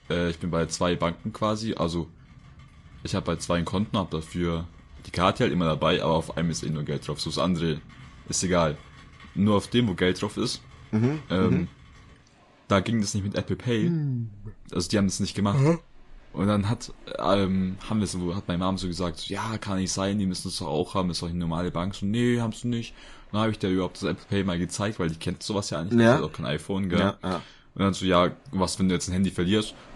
äh, ich bin bei zwei Banken quasi, also ich habe bei zwei einen Konten, habe dafür die Karte halt immer dabei, aber auf einem ist eh nur Geld drauf. So, das andere ist egal. Nur auf dem, wo Geld drauf ist, mhm, ähm, da ging das nicht mit Apple Pay. Mhm. Also die haben das nicht gemacht. Mhm. Und dann hat, mein ähm, haben wir so, hat mein Mom so gesagt, so, ja, kann nicht sein, die müssen es doch auch haben, das ist doch eine normale Bank, so, nee, haben sie nicht. Und dann habe ich da überhaupt das Apple Pay mal gezeigt, weil die kennt sowas ja eigentlich, ja. die hat auch kein iPhone, gell. Ja, ja. Und dann so, ja, was, wenn du jetzt ein Handy verlierst?